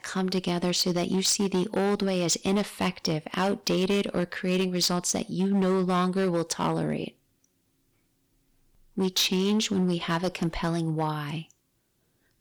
come together so that you see the old way as ineffective, outdated, or creating results that you no longer will tolerate. We change when we have a compelling why.